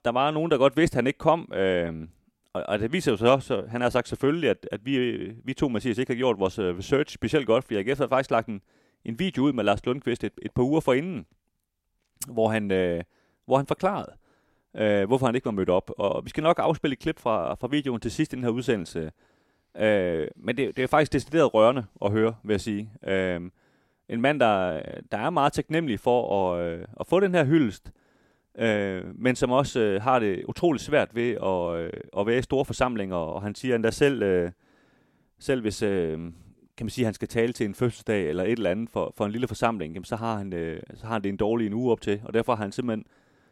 der var nogen der godt vidste at han ikke kom. Uh, og, og det viser jo sig så så han har sagt selvfølgelig at, at vi vi to Mathias ikke har gjort vores research specielt godt, for jeg ikke, har jeg faktisk lagt en en video ud med Lars Lundqvist et, et par uger forinden hvor han uh, hvor han forklarede uh, hvorfor han ikke var mødt op. Og vi skal nok afspille et klip fra fra videoen til sidst i den her udsendelse. Uh, men det, det er faktisk decideret rørende at høre vil jeg sige uh, en mand der der er meget taknemmelig for at uh, at få den her hyldest uh, men som også uh, har det utroligt svært ved at uh, at være i store forsamlinger og han siger endda selv uh, selv hvis uh, kan man sige at han skal tale til en fødselsdag eller et eller andet for for en lille forsamling jamen, så, har han, uh, så har han det en dårlig en uge op til og derfor har han simpelthen uh,